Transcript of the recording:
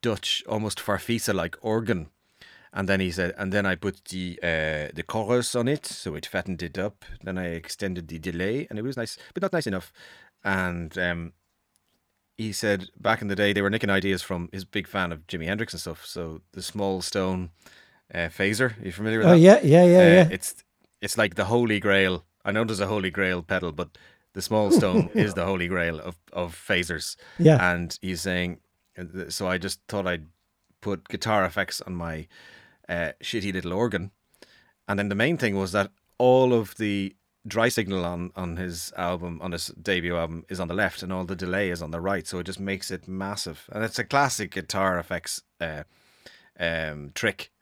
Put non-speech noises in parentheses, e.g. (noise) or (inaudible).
Dutch almost farfisa like organ. And then he said, and then I put the uh the chorus on it, so it fattened it up, then I extended the delay and it was nice, but not nice enough. And um he said back in the day they were nicking ideas from his big fan of Jimi Hendrix and stuff. So the small stone uh phaser, Are you familiar with uh, that? yeah, yeah, yeah. Uh, it's it's like the holy grail. I know there's a holy grail pedal, but the small stone (laughs) is the holy grail of, of phasers. Yeah. And he's saying, so I just thought I'd put guitar effects on my uh, shitty little organ. And then the main thing was that all of the dry signal on, on his album, on his debut album, is on the left and all the delay is on the right. So it just makes it massive. And it's a classic guitar effects uh, um, trick